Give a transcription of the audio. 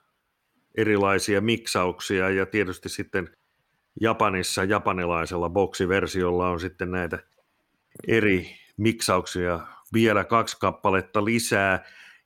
Erilaisia miksauksia ja tietysti sitten Japanissa, Japanilaisella boksiversiolla on sitten näitä eri miksauksia, vielä kaksi kappaletta lisää.